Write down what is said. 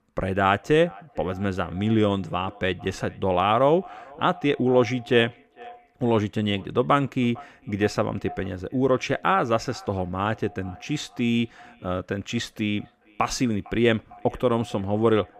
predáte, povedzme za milión, 2, 5, 10 dolárov a tie uložíte, uložíte, niekde do banky, kde sa vám tie peniaze úročia a zase z toho máte ten čistý, ten čistý pasívny príjem, o ktorom som hovoril